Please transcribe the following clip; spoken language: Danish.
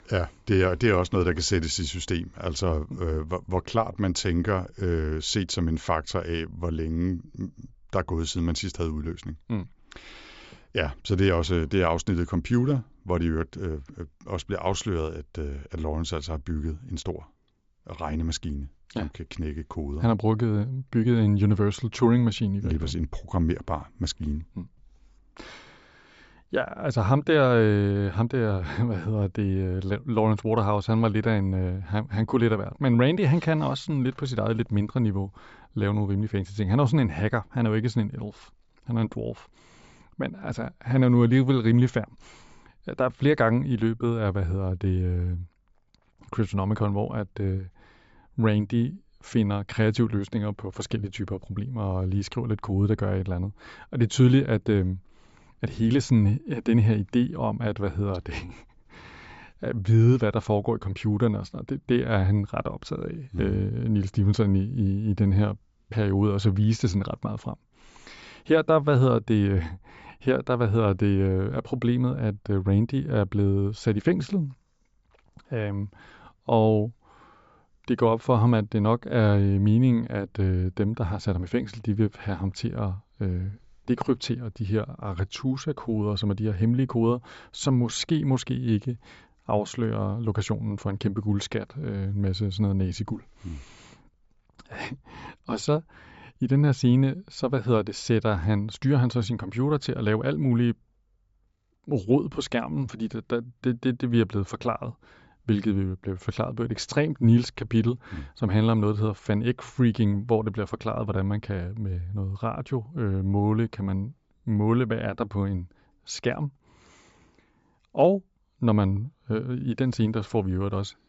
Ja, det er, det er også noget, der kan sættes i system. Altså, øh, hvor, hvor klart man tænker, øh, set som en faktor af, hvor længe der er gået, siden man sidst havde udløsning. Mm. Ja, så det er også det er afsnittet computer, hvor det jo øh, også bliver afsløret, at, øh, at Lawrence altså har bygget en stor regnemaskine, som ja. kan knække koder. Han har brugget, bygget en universal Turing-maskine. I en programmerbar maskine. Mm. Ja, altså ham der, øh, ham der... Hvad hedder det? Lawrence Waterhouse, han var lidt af en... Øh, han, han kunne lidt af hvert. Men Randy, han kan også sådan lidt på sit eget, lidt mindre niveau, lave nogle rimelige fancy ting. Han er jo sådan en hacker. Han er jo ikke sådan en elf. Han er en dwarf. Men altså, han er jo nu alligevel rimelig færdig. Der er flere gange i løbet af, hvad hedder det? Øh, Cryptonomicon, hvor at... Øh, Randy finder kreative løsninger på forskellige typer af problemer, og lige skriver lidt kode, der gør et eller andet. Og det er tydeligt, at... Øh, at hele sådan, at den her idé om at hvad hedder det at vide hvad der foregår i computerne og sådan noget, det, det er han ret optaget af mm. øh, Nils Stevenson i, i, i den her periode og så viste sådan ret meget frem. Her der, hvad hedder det her der, hvad hedder det er problemet at Randy er blevet sat i fængsel, øh, og det går op for ham at det nok er i mening, at øh, dem der har sat ham i fængsel, de vil have ham til at øh, det de her Aretusa-koder, som er de her hemmelige koder, som måske, måske ikke afslører lokationen for en kæmpe guldskat, en masse sådan noget guld. Mm. Og så i den her scene, så hvad hedder det, sætter han, styrer han så sin computer til at lave alt muligt rød på skærmen, fordi det er det, det, det, det, vi er blevet forklaret hvilket vi blev forklaret på et ekstremt Nils kapitel mm. som handler om noget der hedder fan ikke freaking hvor det bliver forklaret hvordan man kan med noget radio øh, måle kan man måle hvad er der på en skærm. Og når man øh, i den scene der får vi jo også øh,